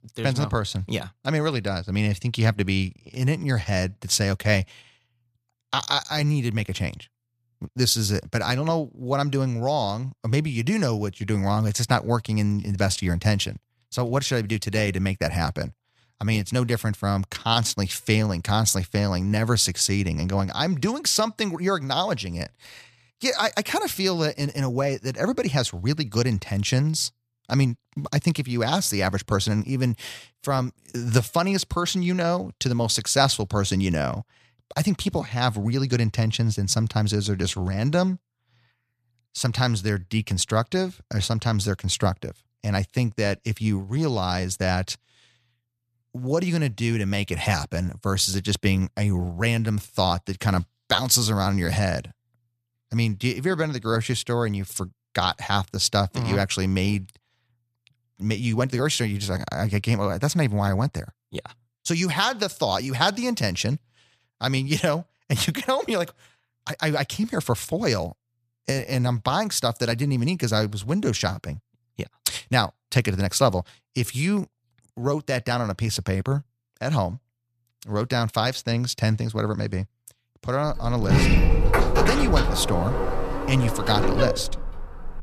depends no, on the person? Yeah, I mean it really does. I mean I think you have to be in it in your head to say okay, I, I, I need to make a change. This is it, but I don't know what I'm doing wrong. Or Maybe you do know what you're doing wrong. It's just not working in, in the best of your intention. So what should I do today to make that happen? I mean, it's no different from constantly failing, constantly failing, never succeeding and going, I'm doing something where you're acknowledging it. Yeah, I, I kind of feel that in, in a way that everybody has really good intentions. I mean, I think if you ask the average person, and even from the funniest person you know to the most successful person you know, I think people have really good intentions and sometimes those are just random, sometimes they're deconstructive, or sometimes they're constructive. And I think that if you realize that what are you going to do to make it happen versus it just being a random thought that kind of bounces around in your head? I mean, do you, have you ever been to the grocery store and you forgot half the stuff that mm-hmm. you actually made? You went to the grocery store, you just like I, I came. Away. That's not even why I went there. Yeah. So you had the thought, you had the intention. I mean, you know, and you can tell me. Like, I, I I came here for foil, and, and I'm buying stuff that I didn't even need because I was window shopping. Yeah. Now take it to the next level. If you wrote that down on a piece of paper at home, wrote down five things, 10 things, whatever it may be, put it on, on a list. But then you went to the store and you forgot the list.